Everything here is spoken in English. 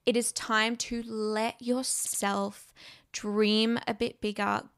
It is time to let yourself dream a bit bigger,